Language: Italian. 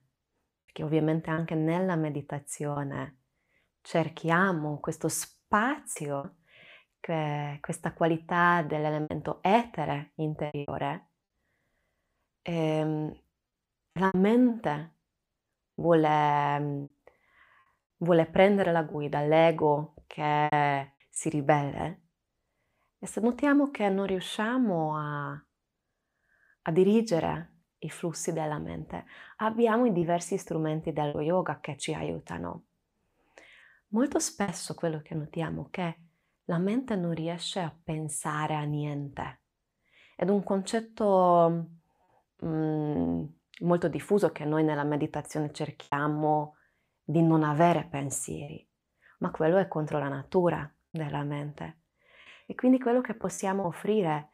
perché ovviamente anche nella meditazione cerchiamo questo spazio questa qualità dell'elemento etere interiore, e la mente vuole, vuole prendere la guida, l'ego che si ribelle, e se notiamo che non riusciamo a, a dirigere i flussi della mente, abbiamo i diversi strumenti dello yoga che ci aiutano. Molto spesso quello che notiamo è che la mente non riesce a pensare a niente. È un concetto um, molto diffuso che noi nella meditazione cerchiamo di non avere pensieri, ma quello è contro la natura della mente. E quindi quello che possiamo offrire